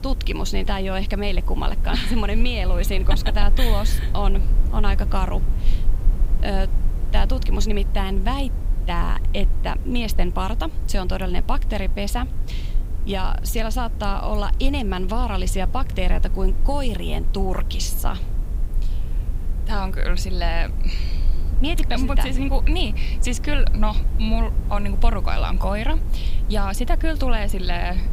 tutkimus, niin tämä ei ole ehkä meille kummallekaan semmoinen mieluisin, koska tämä tulos on, on aika karu. Tämä tutkimus nimittäin väittää, että miesten parta, se on todellinen bakteeripesä. Ja siellä saattaa olla enemmän vaarallisia bakteereita kuin koirien turkissa. Tämä on kyllä sille Mietipä sitä. Siis niinku, niin, siis kyllä, no, mun niinku porukoilla on koira, ja sitä kyllä tulee sille